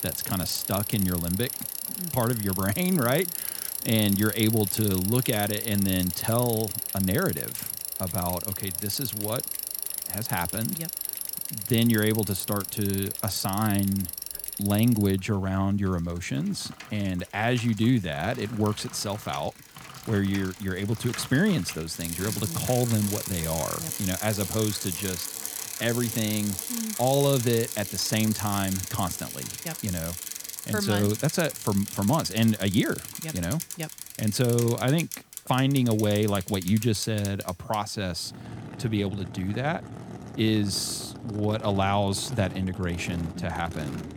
that's kind of stuck in your limbic mm-hmm. part of your brain, right? And you're able to look at it and then tell a narrative about, okay, this is what has happened. Yep. Then you're able to start to assign language around your emotions. And as you do that, it works itself out where you're, you're able to experience those things you're able mm-hmm. to call them what they are yep. you know as opposed to just everything mm-hmm. all of it at the same time constantly yep you know and for so months. that's it for, for months and a year yep. you know yep and so i think finding a way like what you just said a process to be able to do that is what allows that integration mm-hmm. to happen